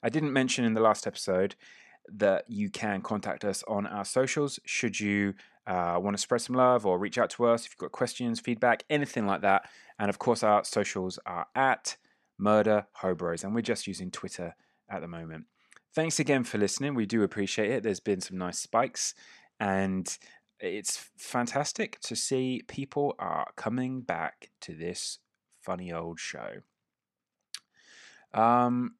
i didn't mention in the last episode that you can contact us on our socials should you uh, want to spread some love or reach out to us if you've got questions feedback anything like that and of course our socials are at Murder Hobros, and we're just using Twitter at the moment. Thanks again for listening. We do appreciate it. There's been some nice spikes, and it's fantastic to see people are coming back to this funny old show. Um,